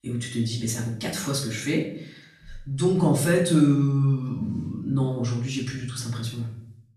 Et où tu te dis, mais ça vaut quatre fois ce que je fais. Donc, en fait, euh... non, aujourd'hui, j'ai plus du tout cette impression-là.